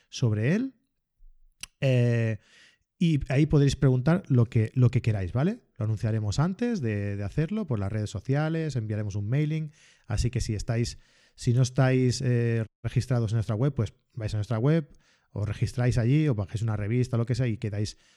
sobre él. Eh, y ahí podréis preguntar lo que, lo que queráis, ¿vale? Lo anunciaremos antes de, de hacerlo por las redes sociales. Enviaremos un mailing. Así que si estáis, si no estáis eh, registrados en nuestra web, pues vais a nuestra web o registráis allí, o bajáis una revista, lo que sea, y quedáis,